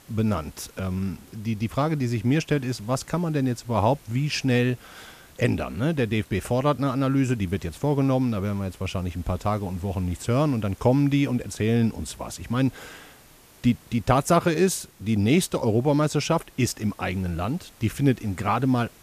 benannt. Ähm, die, die Frage, die sich mir stellt, ist: Was kann man denn jetzt überhaupt wie schnell ändern? Ne? Der DFB fordert eine Analyse, die wird jetzt vorgenommen. Da werden wir jetzt wahrscheinlich ein paar Tage und Wochen nichts hören und dann kommen die und erzählen uns was. Ich meine. Die, die Tatsache ist, die nächste Europameisterschaft ist im eigenen Land. Die findet in gerade mal